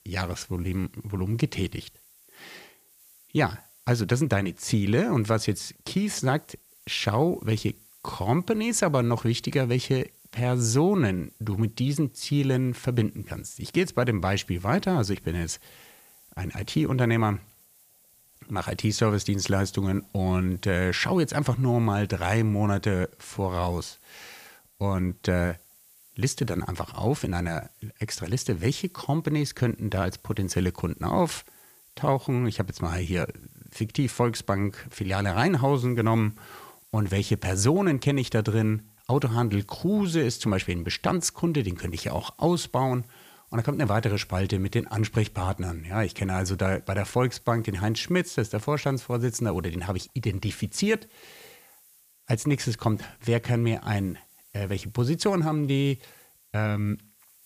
getätigt. Ja. Also, das sind deine Ziele. Und was jetzt Keith sagt, schau, welche Companies, aber noch wichtiger, welche Personen du mit diesen Zielen verbinden kannst. Ich gehe jetzt bei dem Beispiel weiter. Also, ich bin jetzt ein IT-Unternehmer, mache IT-Service-Dienstleistungen und äh, schaue jetzt einfach nur mal drei Monate voraus und äh, liste dann einfach auf in einer extra Liste, welche Companies könnten da als potenzielle Kunden auftauchen. Ich habe jetzt mal hier fiktiv Volksbank Filiale Reinhausen genommen und welche Personen kenne ich da drin? Autohandel Kruse ist zum Beispiel ein Bestandskunde, den könnte ich ja auch ausbauen. Und dann kommt eine weitere Spalte mit den Ansprechpartnern. Ja, ich kenne also da bei der Volksbank den Heinz Schmitz, der ist der Vorstandsvorsitzende oder den habe ich identifiziert. Als nächstes kommt, wer kann mir ein, äh, welche Position haben die? Ähm,